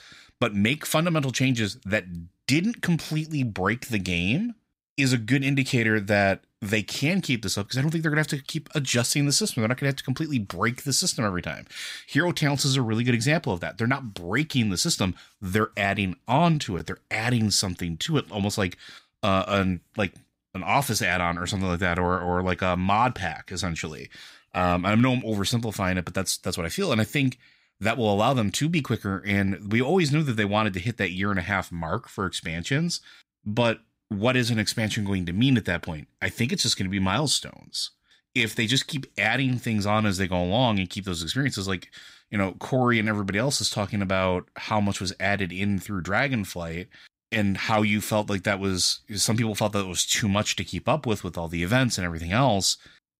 but make fundamental changes that didn't completely break the game is a good indicator that they can keep this up because I don't think they're going to have to keep adjusting the system. They're not going to have to completely break the system every time. Hero Talents is a really good example of that. They're not breaking the system, they're adding on to it, they're adding something to it, almost like. Uh, an, like, an office add-on or something like that, or or like a mod pack, essentially. Um, I know I'm oversimplifying it, but that's, that's what I feel, and I think that will allow them to be quicker, and we always knew that they wanted to hit that year-and-a-half mark for expansions, but what is an expansion going to mean at that point? I think it's just going to be milestones. If they just keep adding things on as they go along and keep those experiences, like, you know, Corey and everybody else is talking about how much was added in through Dragonflight, and how you felt like that was, some people felt that it was too much to keep up with, with all the events and everything else.